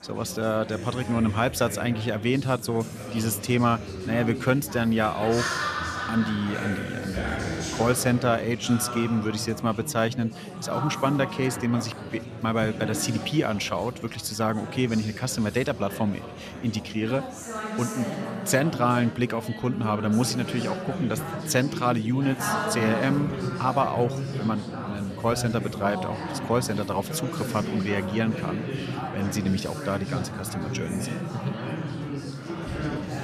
So was der, der Patrick nur in einem Halbsatz eigentlich erwähnt hat, so dieses Thema, naja, wir können es dann ja auch an die, an die, an die Call Center-Agents geben, würde ich es jetzt mal bezeichnen, ist auch ein spannender Case, den man sich mal bei, bei der CDP anschaut, wirklich zu sagen, okay, wenn ich eine Customer Data Plattform integriere und ein zentralen Blick auf den Kunden habe, dann muss ich natürlich auch gucken, dass zentrale Units, CRM, aber auch wenn man einen Callcenter betreibt, auch das Callcenter darauf Zugriff hat und reagieren kann, wenn sie nämlich auch da die ganze Customer Journey sehen.